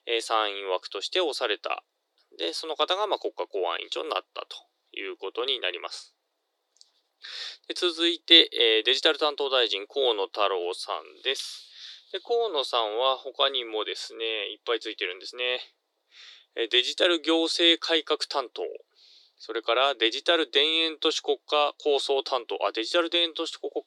えー、参院枠として押された。で、その方が、ま、国家公安委員長になったということになります。で続いて、えー、デジタル担当大臣河野太郎さんですで。河野さんは他にもですね、いっぱいついてるんですね。デジタル行政改革担当。それから、デジタル田園都市国家構想担当。あ、デジタル田園都市国